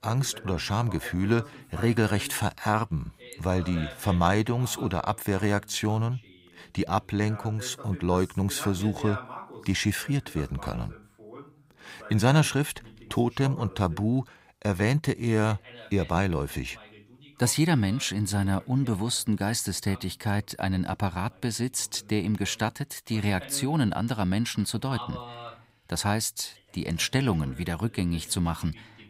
Angst oder Schamgefühle regelrecht vererben, weil die Vermeidungs- oder Abwehrreaktionen, die Ablenkungs- und Leugnungsversuche dechiffriert werden können. In seiner Schrift Totem und Tabu erwähnte er eher beiläufig. Dass jeder Mensch in seiner unbewussten Geistestätigkeit einen Apparat besitzt, der ihm gestattet, die Reaktionen anderer Menschen zu deuten, das heißt, die Entstellungen wieder rückgängig zu machen,